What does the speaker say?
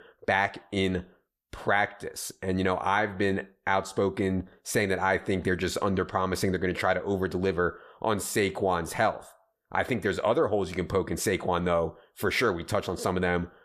back in practice. And, you know, I've been outspoken saying that I think they're just under promising. They're going to try to over deliver on Saquon's health. I think there's other holes you can poke in Saquon, though, for sure. We touched on some of them.